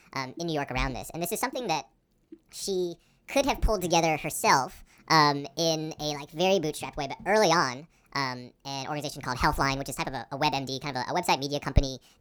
um, in New York around this, and this is something that she could have pulled together herself um, in a like very bootstrapped way, but early on. Um, an organization called Healthline, which is type of a, a web MD, kind of a, a website media company